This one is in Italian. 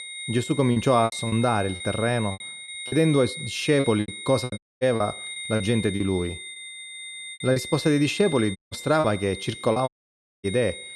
Gesù cominciò a sondare il terreno chiedendo ai discepoli cosa diceva la gente di lui. La risposta dei discepoli dimostrava che circolavano parecchie idee